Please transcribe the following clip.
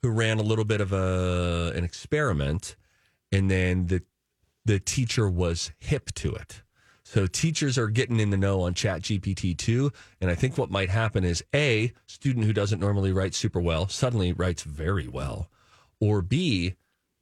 who ran a little bit of a an experiment, and then the the teacher was hip to it. So, teachers are getting in the know on Chat GPT two, and I think what might happen is a student who doesn't normally write super well suddenly writes very well, or B.